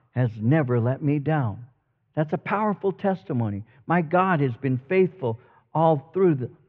has never let me down. That's a powerful testimony. My God has been faithful all through the,